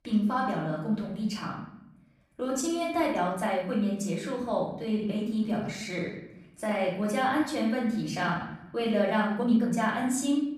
并发表了共同立场。罗清院代表在会面结束后对媒体表示，在国家安全问题上，为了让国民更加安心